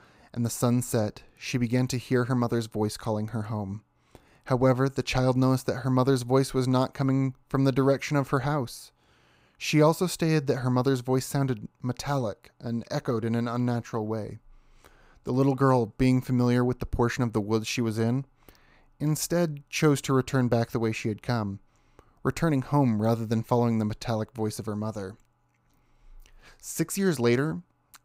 and the sun set, she began to hear her mother's voice calling her home. However, the child noticed that her mother's voice was not coming from the direction of her house. She also stated that her mother's voice sounded metallic and echoed in an unnatural way. The little girl, being familiar with the portion of the woods she was in, instead chose to return back the way she had come, returning home rather than following the metallic voice of her mother. Six years later,